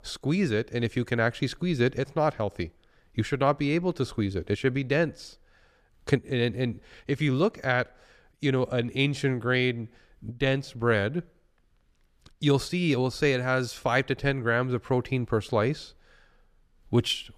squeeze it and if you can actually squeeze it it's not healthy you should not be able to squeeze it. It should be dense. And, and if you look at, you know, an ancient grain dense bread, you'll see it will say it has five to ten grams of protein per slice. Which